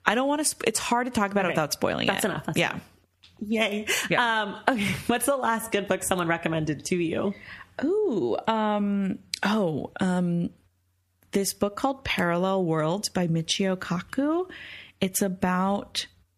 I don't want to... Sp- it's hard to talk about All it right. without spoiling That's it. Enough. That's yeah. enough. Yay. Yeah. Yay. Um, okay. What's the last good book someone recommended to you? Ooh. Um, oh. Um, this book called Parallel Worlds by Michio Kaku. It's about